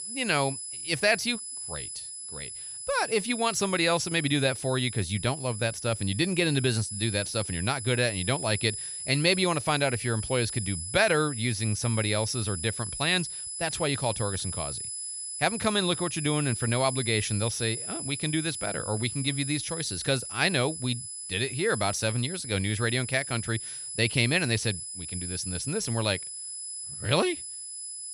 you know, if that's you, great, great. But if you want somebody else to maybe do that for you because you don't love that stuff and you didn't get into business to do that stuff and you're not good at it and you don't like it, and maybe you want to find out if your employees could do better using somebody else's or different plans, that's why you call Torgerson and Causey. Have them come in, look what you're doing, and for no obligation, they'll say, oh, We can do this better, or we can give you these choices. Cause I know we did it here about seven years ago. News, radio, and cat country, they came in and they said, We can do this and this and this. And we're like, Really?